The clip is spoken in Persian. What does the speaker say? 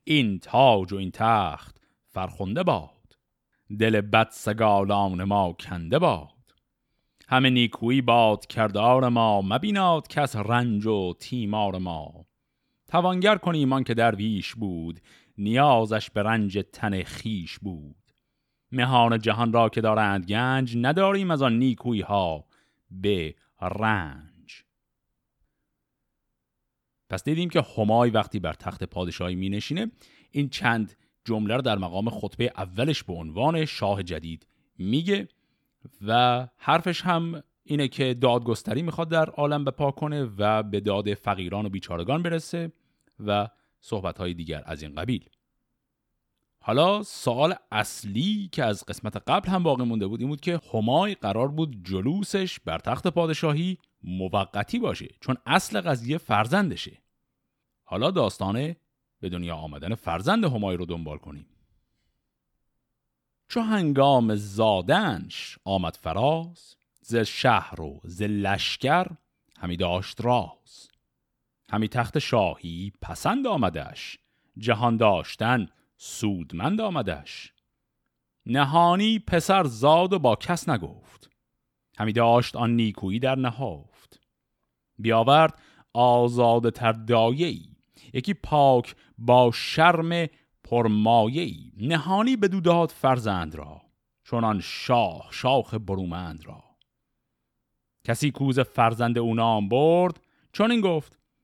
این تاج و این تخت فرخنده باد دل بد ما کنده باد همه نیکویی باد کردار ما مبیناد کس رنج و تیمار ما توانگر کنیم آن که در ویش بود نیازش به رنج تن خیش بود مهان جهان را که دارند گنج نداریم از آن نیکوی ها به رنج پس دیدیم که همای وقتی بر تخت پادشاهی می نشینه این چند جمله را در مقام خطبه اولش به عنوان شاه جدید میگه و حرفش هم اینه که دادگستری میخواد در عالم بپا کنه و به داد فقیران و بیچارگان برسه و صحبت دیگر از این قبیل حالا سوال اصلی که از قسمت قبل هم باقی مونده بود این بود که همای قرار بود جلوسش بر تخت پادشاهی موقتی باشه چون اصل قضیه فرزندشه حالا داستانه به دنیا آمدن فرزند همای رو دنبال کنیم چو هنگام زادنش آمد فراز ز شهر و ز لشکر همی داشت راز همی تخت شاهی پسند آمدش جهان داشتن سودمند آمدش نهانی پسر زاد و با کس نگفت همی داشت آن نیکویی در نهافت بیاورد آزاد تر یکی پاک با شرم پرمایه نهانی به دوداد فرزند را چونان شاه شاخ برومند را کسی کوز فرزند او نام برد چون این گفت